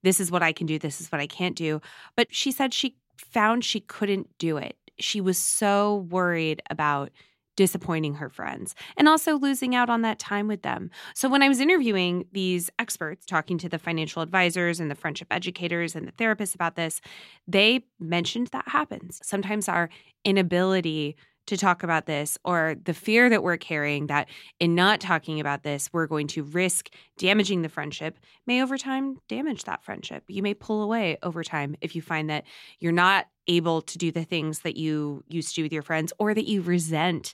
This is what I can do. This is what I can't do. But she said she found she couldn't do it. She was so worried about. Disappointing her friends and also losing out on that time with them. So, when I was interviewing these experts, talking to the financial advisors and the friendship educators and the therapists about this, they mentioned that happens. Sometimes our inability. To talk about this, or the fear that we're carrying that in not talking about this, we're going to risk damaging the friendship, may over time damage that friendship. You may pull away over time if you find that you're not able to do the things that you used to do with your friends, or that you resent